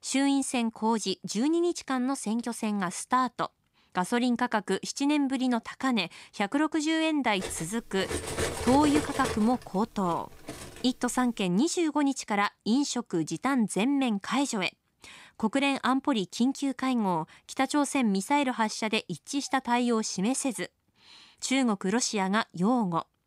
衆院選公示、12日間の選挙戦がスタート。ガソリン価格7年ぶりの高値、160円台続く。灯油価格も高騰。1都3県25日から飲食時短全面解除へ。国連安保理緊急会合、北朝鮮ミサイル発射で一致した対応を示せず。中国、ロシアが擁護